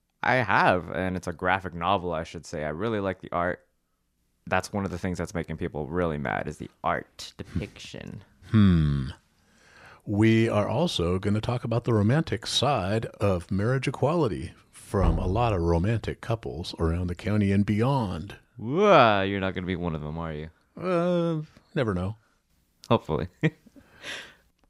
I have. And it's a graphic novel, I should say. I really like the art. That's one of the things that's making people really mad is the art depiction. hmm We are also going to talk about the romantic side of marriage equality from a lot of romantic couples around the county and beyond., Whoa, you're not going to be one of them, are you? uh never know hopefully